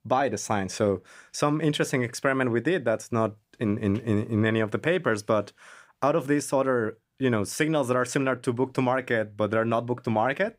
by design. So, some interesting experiment we did that's not in in, in in any of the papers, but out of these other you know, signals that are similar to book to market, but they're not book to market.